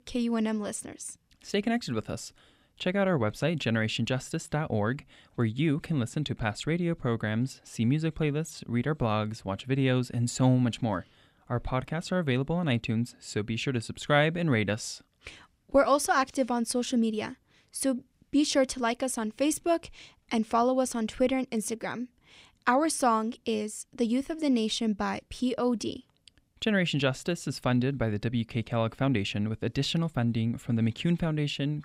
KUNM listeners. Stay connected with us. Check out our website, generationjustice.org, where you can listen to past radio programs, see music playlists, read our blogs, watch videos, and so much more. Our podcasts are available on iTunes, so be sure to subscribe and rate us. We're also active on social media, so be sure to like us on Facebook and follow us on Twitter and Instagram. Our song is The Youth of the Nation by POD. Generation Justice is funded by the W.K. Kellogg Foundation with additional funding from the McCune Foundation,